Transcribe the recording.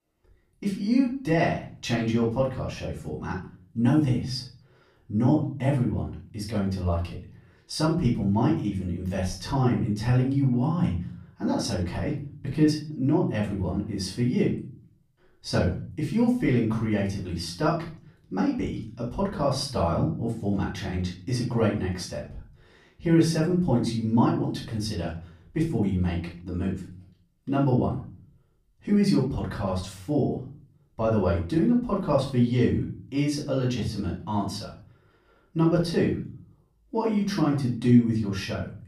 If you dare change your podcast show format, know this not everyone is going to like it. Some people might even invest time in telling you why. And that's okay, because not everyone is for you. So, if you're feeling creatively stuck, maybe a podcast style or format change is a great next step. Here are seven points you might want to consider before you make the move. Number one, who is your podcast for? By the way, doing a podcast for you is a legitimate answer. Number two, what are you trying to do with your show?